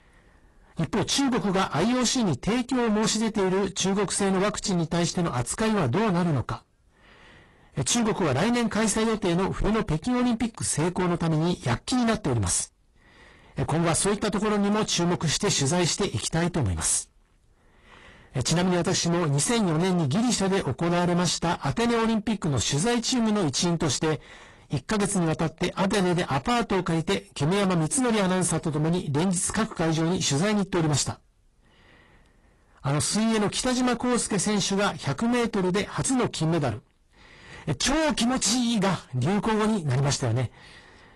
。一方、中国が IOC に提供を申し出ている中国製のワクチンに対しての扱いはどうなるのか。中国は来年開催予定の冬の北京オリンピック成功のために躍起になっております。今後はそういったところにも注目して取材していきたいと思います。ちなみに私も2004年にギリシャで行われましたアテネオリンピックの取材チームの一員として、1ヶ月にわたってアテネでアパートを借りて、ケムヤマミツノリアナウンサーとともに連日各会場に取材に行っておりました。あの水泳の北島康介選手が100メートルで初の金メダル。超気持ちいいが流行語になりましたよね